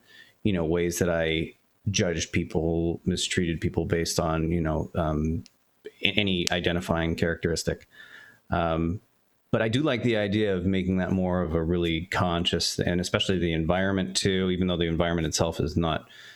you know ways that I judged people, mistreated people based on you know um, any identifying characteristic. Um, but I do like the idea of making that more of a really conscious, and especially the environment too, even though the environment itself is not